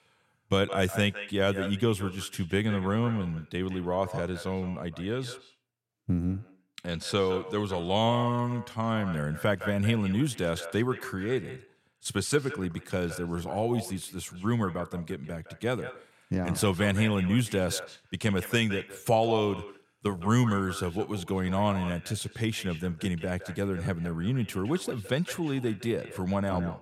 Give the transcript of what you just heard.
But I think yeah, the egos were just too big in the room, and David Lee Roth had his own ideas. Mm-hmm. and so there was a long time there in fact van halen news desk they were created specifically because there was always these, this rumor about them getting back together yeah. and so van halen news desk became a thing that followed the rumors of what was going on in anticipation of them getting back together and having their reunion tour which eventually they did for one album